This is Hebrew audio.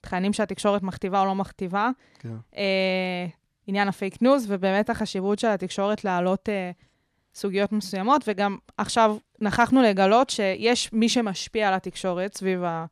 שהתקשורת מכתיבה או לא מכתיבה. כן. עניין הפייק ניוז, ובאמת החשיבות של התקשורת להעלות אה, סוגיות מסוימות, וגם עכשיו נכחנו לגלות שיש מי שמשפיע על התקשורת סביב